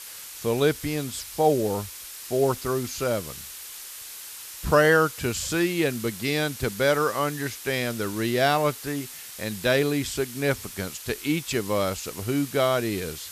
Philippians 4, 4-7 Prayer to see and begin to better understand the reality and daily significance to each of us of who God is,